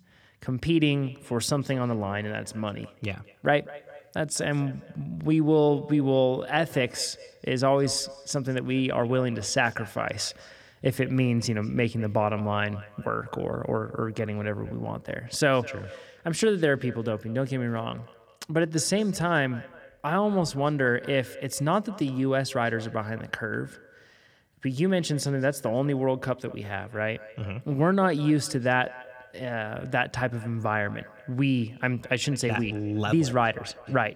competing for something on the line, and that's money. Yeah. Right. That's and we will we will ethics is always something that we are willing to sacrifice, if it means you know making the bottom line work or or, or getting whatever we want there. So True. I'm sure that there are people doping. Don't get me wrong, but at the same time, I almost wonder if it's not that the U.S. riders are behind the curve. But you mentioned something that's the only World Cup that we have, right? Mm-hmm. We're not used to that. Uh, that type of environment we I'm, i shouldn't say that we love these riders yeah.